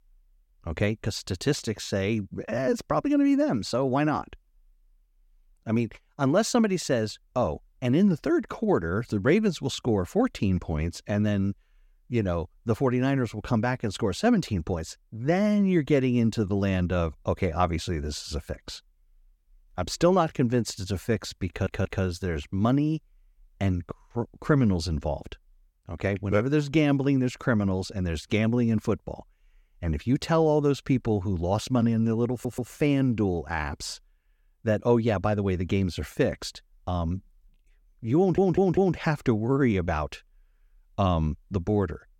Okay. Because statistics say eh, it's probably going to be them. So why not? I mean, unless somebody says, "Oh, and in the third quarter, the Ravens will score 14 points and then, you know, the 49ers will come back and score 17 points," then you're getting into the land of, okay, obviously this is a fix. I'm still not convinced it's a fix because there's money and cr- criminals involved. Okay? Whenever there's gambling, there's criminals, and there's gambling in football. And if you tell all those people who lost money in their little fan duel apps, that, oh, yeah, by the way, the games are fixed. Um, you won't have to worry about um, the border.